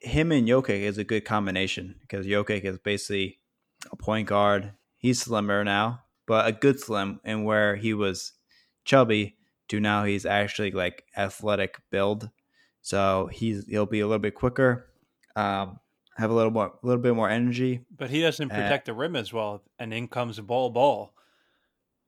him and Jokic is a good combination because Jokic is basically a point guard. He's slimmer now. But a good slim and where he was chubby to now he's actually like athletic build. So he's he'll be a little bit quicker, um, have a little more a little bit more energy. But he doesn't protect and, the rim as well, and in comes a ball ball.